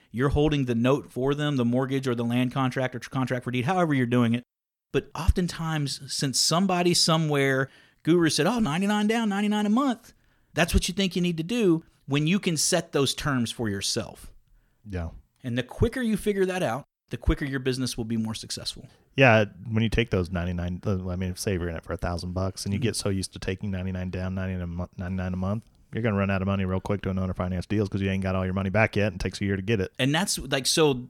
You're holding the note for them, the mortgage, or the land contract or t- contract for deed. However, you're doing it. But oftentimes, since somebody somewhere guru said, "Oh, 99 down, 99 a month," that's what you think you need to do. When you can set those terms for yourself, yeah. And the quicker you figure that out the quicker your business will be more successful. Yeah, when you take those 99, I mean, say you're in it for a thousand bucks and you mm-hmm. get so used to taking 99 down, 99 a, month, 99 a month, you're gonna run out of money real quick doing owner finance deals because you ain't got all your money back yet and it takes a year to get it. And that's like, so